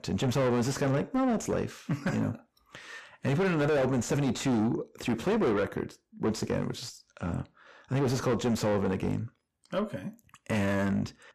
And Jim Sullivan was just kind of like, "Well, that's life," you know. and he put in another album in seventy two through Playboy Records once again, which is uh, I think it was just called Jim Sullivan again. Okay. And